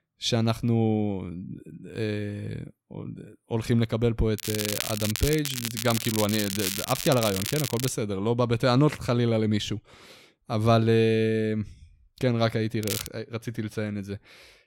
שאנחנו, uh, הולכים לקבל פה את אדם פייג', גם כאילו, אני עפתי על הרעיון, כן, הכל בסדר, לא בא בטענות חלילה למישהו. אבל כן, רק הייתי, רציתי לציין את זה.